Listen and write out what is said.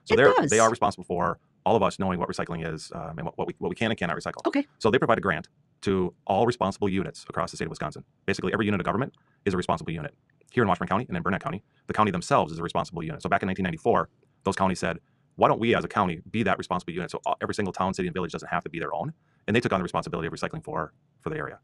So it they're does. they are responsible for all of us knowing what recycling is um, and what, what we what we can and cannot recycle. Okay. So they provide a grant to all responsible units across the state of Wisconsin. Basically, every unit of government is a responsible unit. Here in Washburn County and in Burnett County, the county themselves is a responsible unit. So, back in 1994, those counties said, Why don't we, as a county, be that responsible unit? So, every single town, city, and village doesn't have to be their own. And they took on the responsibility of recycling for, for the area.